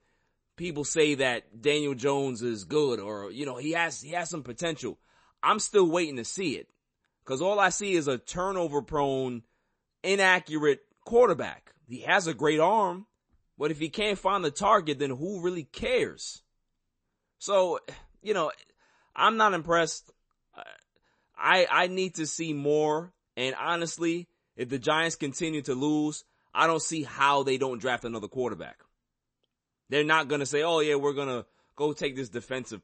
people say that Daniel Jones is good, or you know, he has he has some potential. I'm still waiting to see it because all i see is a turnover prone inaccurate quarterback he has a great arm but if he can't find the target then who really cares so you know i'm not impressed i i need to see more and honestly if the giants continue to lose i don't see how they don't draft another quarterback they're not going to say oh yeah we're going to go take this